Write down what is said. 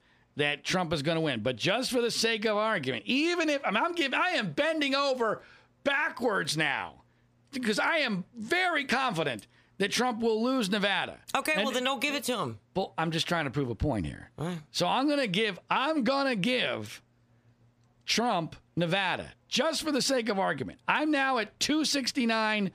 that Trump is going to win. But just for the sake of argument, even if I'm giving, I am bending over backwards now because I am very confident that Trump will lose Nevada. Okay, and, well, then don't give it to him. Well, I'm just trying to prove a point here. Right. So I'm going to give, I'm going to give Trump Nevada just for the sake of argument. I'm now at 269,